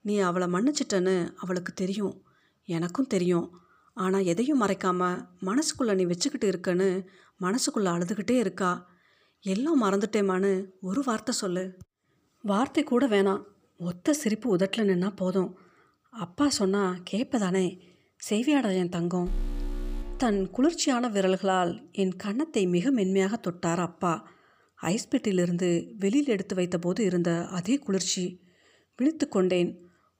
நீ அவளை மன்னிச்சிட்டேன்னு அவளுக்கு தெரியும் எனக்கும் தெரியும் ஆனால் எதையும் மறைக்காம மனசுக்குள்ள நீ வச்சுக்கிட்டு இருக்கேன்னு மனசுக்குள்ள அழுதுகிட்டே இருக்கா எல்லாம் மறந்துட்டேமானு ஒரு வார்த்தை சொல் வார்த்தை கூட வேணாம் ஒத்த சிரிப்பு உதட்டல நின்னால் போதும் அப்பா சொன்னால் கேட்பதானே செய்வையாடா என் தங்கம் தன் குளிர்ச்சியான விரல்களால் என் கன்னத்தை மிக மென்மையாக தொட்டார் அப்பா ஐஸ்பெட்டிலிருந்து வெளியில் எடுத்து வைத்தபோது இருந்த அதே குளிர்ச்சி விழித்து